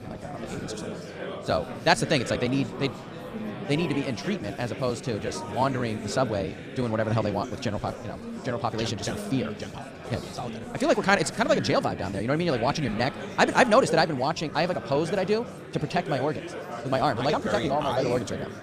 in like i don't know the 80s or something Oh, really? So that's the thing. It's like they need they they need to be in treatment as opposed to just wandering the subway doing whatever the hell they want with general pop, you know, general population gen, just gen, in fear. Gen pop. They gotta yeah. be in solitary. I feel like we're kind of it's kind of like a jail vibe down there. You know what I mean? You're like watching your neck. I've been I've noticed yeah. that I've been watching I have like a pose that I do yeah. to protect my organs with my arms. I'm I like, I'm furry. protecting all my I, vital organs right now.